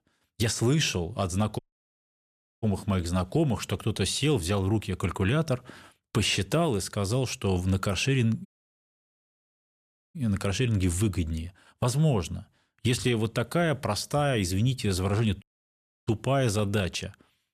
Я слышал от знакомых моих знакомых, что кто-то сел, взял в руки калькулятор, посчитал и сказал, что на каршеринге выгоднее. Возможно, если вот такая простая, извините за выражение, тупая задача.